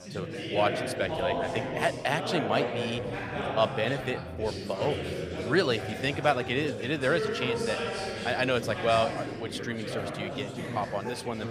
to watch and speculate. And I think that actually might be a benefit for both. Really, if you think about it, like it is, it is, there is a chance that I, I know it's like, well, which streaming service do you get? you pop on this one, then